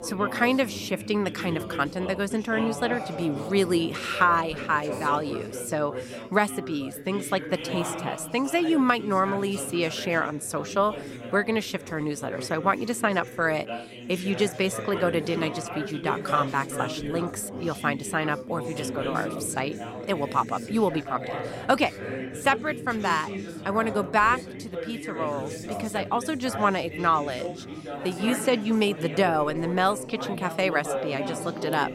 So we're kind of shifting the kind of content that goes into our newsletter to be really high, high value. So recipes, things like the taste test, things that you might normally see a share on social, we're gonna to shift to our newsletter. So I want you to sign up for it. If you just basically go to didn't I just feed backslash links, you'll find a sign up, or if you just go to our site. It will pop up. You will be prompted. Okay. Separate from that, I want to go back to the pizza rolls because I also just want to acknowledge that you said you made the dough and the Mel's Kitchen Cafe recipe. I just looked it up,